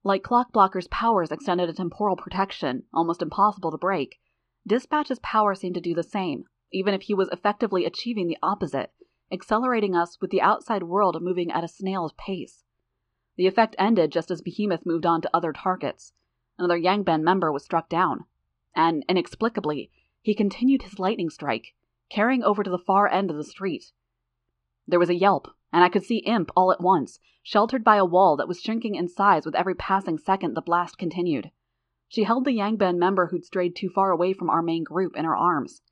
Like Clockblocker's powers extended a temporal protection, almost impossible to break, Dispatch's power seemed to do the same, even if he was effectively achieving the opposite, accelerating us with the outside world moving at a snail's pace. The effect ended just as Behemoth moved on to other targets. Another Yangban member was struck down, and inexplicably, he continued his lightning strike, carrying over to the far end of the street. There was a yelp. And I could see Imp all at once, sheltered by a wall that was shrinking in size with every passing second the blast continued. She held the Yangban member who'd strayed too far away from our main group in her arms.